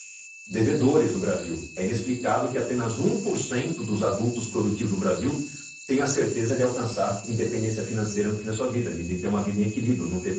devedores no Brasil. É inexplicável que apenas 1% dos adultos produtivos no Brasil tenham a certeza de alcançar independência financeira no fim da sua vida, de ter uma vida em equilíbrio, não ter